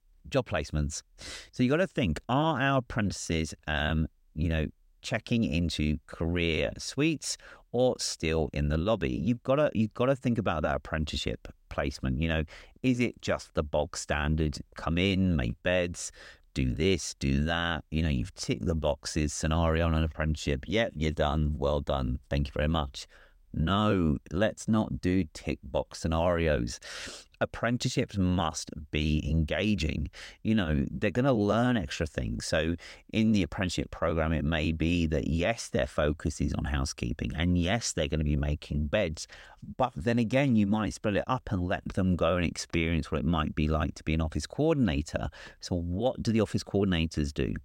job placements. So you got to think: Are our apprentices, um, you know? checking into career suites or still in the lobby. You've gotta you've gotta think about that apprenticeship placement. You know, is it just the bog standard, come in, make beds, do this, do that, you know, you've ticked the boxes, scenario on an apprenticeship. Yep, you're done. Well done. Thank you very much. No, let's not do tick box scenarios. Apprenticeships must be engaging. You know, they're going to learn extra things. So, in the apprenticeship program, it may be that, yes, their focus is on housekeeping and, yes, they're going to be making beds. But then again, you might split it up and let them go and experience what it might be like to be an office coordinator. So, what do the office coordinators do?